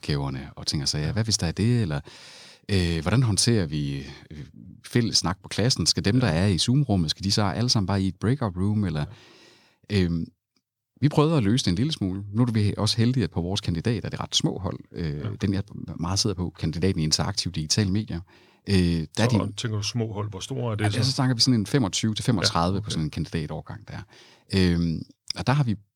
og tænker sig, ja, hvad hvis der er det eller øh, hvordan håndterer vi øh, fælles snak på klassen? Skal dem der er i zoom rummet, skal de så alle sammen bare i et break up room eller ja. øh, vi prøvede at løse det en lille smule. Nu er det vi også heldige, at på vores kandidat er det ret små hold. Øh, ja. Den, jeg meget sidder på, kandidaten i Interaktiv Digital Media. Øh, så er de, og tænker du, små hold, hvor store er det ja, så? Ja, så snakker vi sådan en 25-35 ja, okay. på sådan en kandidatovergang der. Øh, og der har vi